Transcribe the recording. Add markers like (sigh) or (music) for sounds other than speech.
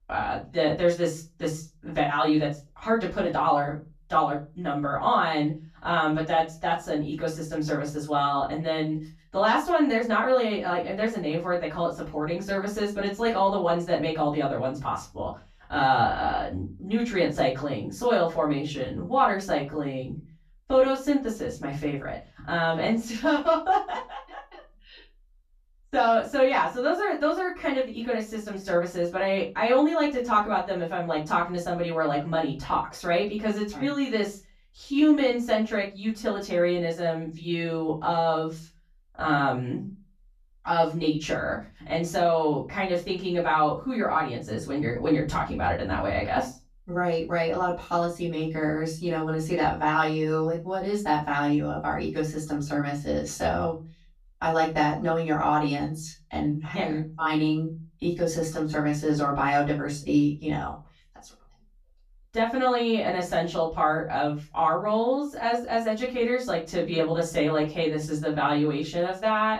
the, there's this this value that's hard to put a dollar dollar number on, um, but that's that's an ecosystem service as well. And then the last one, there's not really a, like there's a name for it. They call it supporting services, but it's like all the ones that make all the other ones possible: uh, nutrient cycling, soil formation, water cycling photosynthesis my favorite um and so (laughs) so so yeah so those are those are kind of the ecosystem services but i i only like to talk about them if i'm like talking to somebody where like money talks right because it's right. really this human centric utilitarianism view of um of nature and so kind of thinking about who your audience is when you're when you're talking about it in that way i guess right right a lot of policymakers you know want to see that value like what is that value of our ecosystem services so i like that knowing your audience and how yeah. you're finding ecosystem services or biodiversity you know that sort of thing definitely an essential part of our roles as, as educators like to be able to say like hey this is the valuation of that